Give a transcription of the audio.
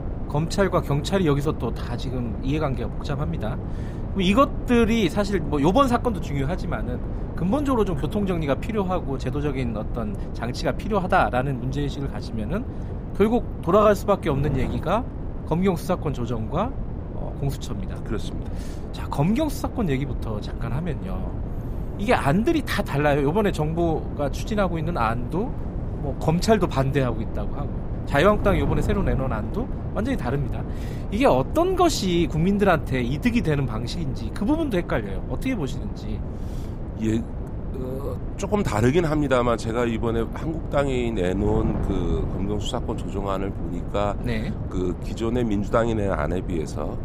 검찰과 경찰이 여기서 또다 지금 이해관계가 복잡합니다. 이것들이 사실 뭐요번 사건도 중요하지만은 근본적으로 좀 교통 정리가 필요하고 제도적인 어떤 장치가 필요하다라는 문제의식을 가지면은 결국 돌아갈 수밖에 없는 얘기가 검경 수사권 조정과 어 공수처입니다. 그렇습니다. 자 검경 수사권 얘기부터 잠깐 하면요, 이게 안들이 다 달라요. 요번에 정부가 추진하고 있는 안도. 뭐 검찰도 반대하고 있다고 하고 자유한국당이 이번에 새로 내놓은 안도 완전히 다릅니다. 이게 어떤 것이 국민들한테 이득이 되는 방식인지 그 부분도 헷갈려요. 어떻게 보시는지? 예, 어, 조금 다르긴 합니다만 제가 이번에 한국당이 내놓은 그 검경 수사권 조정안을 보니까 네. 그기존의 민주당이 내 안에 비해서